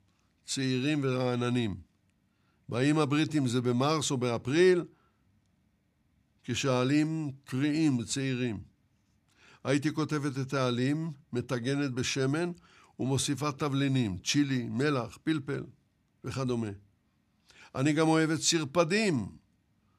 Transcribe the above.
צעירים ורעננים. באים הבריטים זה במרס או באפריל, כשהעלים קריעים וצעירים. הייתי כותבת את העלים, מטגנת בשמן, ומוסיפה תבלינים, צ'ילי, מלח, פלפל וכדומה. אני גם אוהבת סרפדים,